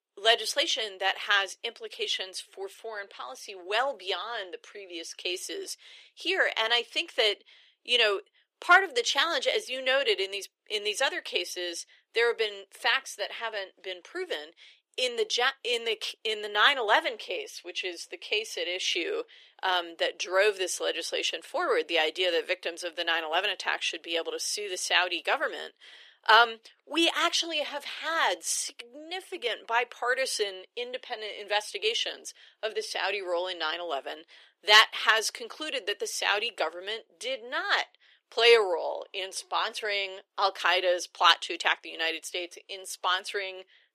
legislation that has implications for foreign policy well beyond the previous cases here. And I think that you know part of the challenge, as you noted in these in these other cases, there have been facts that haven't been proven. In the in the in the 9/11 case, which is the case at issue um, that drove this legislation forward, the idea that victims of the 9/11 attacks should be able to sue the Saudi government, um, we actually have had significant bipartisan independent investigations of the Saudi role in 9/11 that has concluded that the Saudi government did not play a role in sponsoring Al Qaeda's plot to attack the United States in sponsoring.